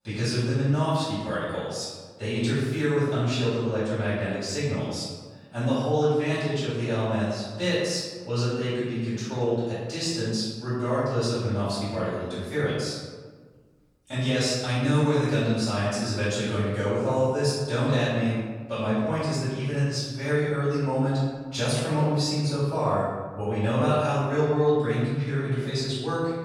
because of the Minovsky particles. They interfere with unshielded electromagnetic signals. And the whole advantage of the LMath's bits was that they could be controlled at distance regardless of Minovsky particle interference. And yes, I know where the Gundam science is eventually going to go with all of this, don't at me, but my point is that even at this very early moment, just from what we've seen so far, what we know about how the real world brain computer interfaces work,